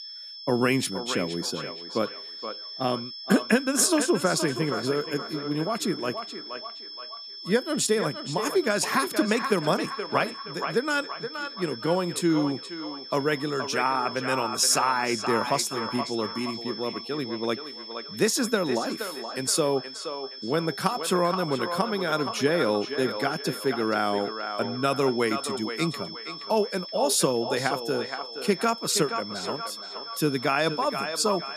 arrangement, shall we say? But um, and this is also a fascinating thing about because when you're watching it, like you have to understand, like mafia guys have to make their money, right? They're not, you know, going to a regular job and then on the side they're hustling people or beating people up or killing people. Like this is their life, and so when the cops are on them, when they're coming out of jail, they've got to figure out another way to do income. Oh, and also they have to kick up a certain amount to the guy above them. So.